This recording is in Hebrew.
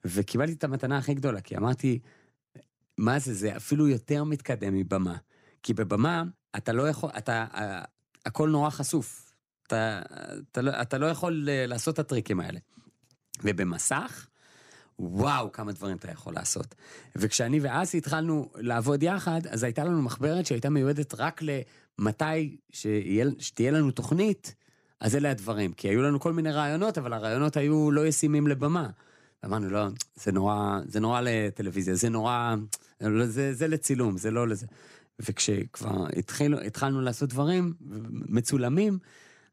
וקיבלתי את המתנה הכי גדולה, כי אמרתי... מה זה, זה אפילו יותר מתקדם מבמה. כי בבמה, אתה לא יכול, אתה, אתה הכול נורא חשוף. אתה, אתה, אתה לא יכול לעשות את הטריקים האלה. ובמסך, וואו, כמה דברים אתה יכול לעשות. וכשאני ואז התחלנו לעבוד יחד, אז הייתה לנו מחברת שהייתה מיועדת רק למתי שתהיה לנו תוכנית, אז אלה הדברים. כי היו לנו כל מיני רעיונות, אבל הרעיונות היו לא ישימים לבמה. אמרנו, לא, זה נורא, זה נורא לטלוויזיה, זה נורא, זה, זה לצילום, זה לא לזה. וכשכבר התחילו, התחלנו לעשות דברים מצולמים,